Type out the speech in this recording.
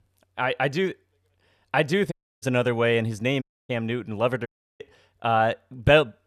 I, I do I do think is another way, and his name Cam Newton. Love it or it, uh,